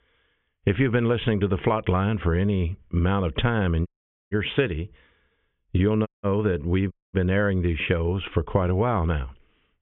If you've been listening to the Flotline for any amount of time in your city, you'll know that we've been airing these shows for quite a while now.